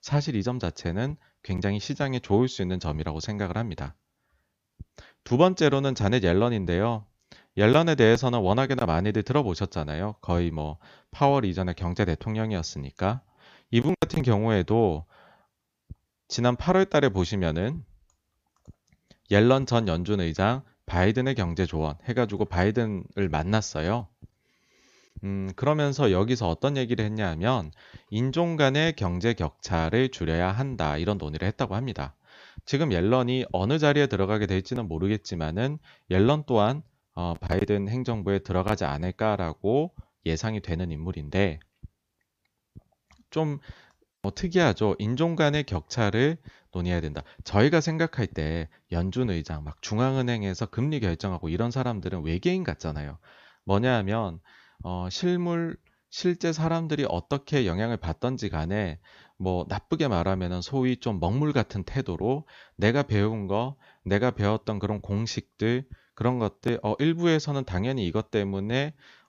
사실 이점 자체는 굉장히 시장에 좋을 수 있는 점이라고 생각을 합니다. 두 번째로는 자넷 옐런인데요. 옐런에 대해서는 워낙에 나 많이들 들어보셨잖아요. 거의 뭐 파월 이전에 경제 대통령이었으니까. 이분 같은 경우에도 지난 8월 달에 보시면은 옐런 전 연준의장 바이든의 경제 조언 해가지고 바이든을 만났어요. 음 그러면서 여기서 어떤 얘기를 했냐 하면 인종 간의 경제 격차를 줄여야 한다. 이런 논의를 했다고 합니다. 지금 옐런이 어느 자리에 들어가게 될지는 모르겠지만은 옐런 또한 어 바이든 행정부에 들어가지 않을까라고 예상이 되는 인물인데 좀어 특이하죠. 인종간의 격차를 논의해야 된다. 저희가 생각할 때 연준의장, 막 중앙은행에서 금리 결정하고 이런 사람들은 외계인 같잖아요. 뭐냐하면 어 실물, 실제 사람들이 어떻게 영향을 받던지 간에 뭐 나쁘게 말하면은 소위 좀 먹물 같은 태도로 내가 배운 거 내가 배웠던 그런 공식들 그런 것들 어 일부에서는 당연히 이것 때문에